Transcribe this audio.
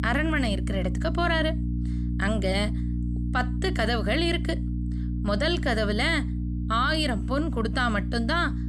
அரண்மனை இருக்கிற இடத்துக்கு போகிறாரு அங்கே பத்து கதவுகள் இருக்கு முதல் கதவுல ஆயிரம் பொன் கொடுத்தா